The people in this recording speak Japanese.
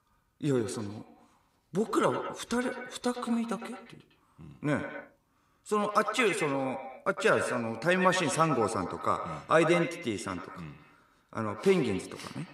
いやいやその「僕ら 2, 2組だけ?」っていう、うん、ねそのあっちそのあっちはそのタイムマシン3号さんとか、うん、アイデンティティさんとか、うん、あのペンギンズとかね